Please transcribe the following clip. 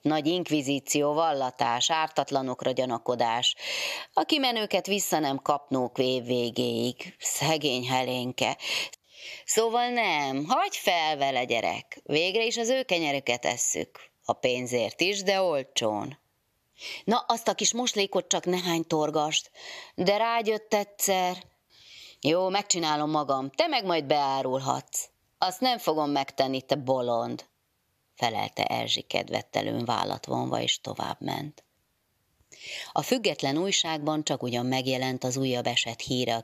Nagy inkvizíció, vallatás, ártatlanokra gyanakodás. Aki menőket vissza nem kapnók végéig, szegény helénke. Szóval nem, hagyd fel vele, gyerek, végre is az ő kenyerüket esszük. A pénzért is, de olcsón. Na, azt a kis moslékot csak nehány torgast. De rágyött egyszer. Jó, megcsinálom magam. Te meg majd beárulhatsz. Azt nem fogom megtenni, te bolond. Felelte Erzsi kedvettel válatvonva és tovább ment. A független újságban csak ugyan megjelent az újabb eset híre a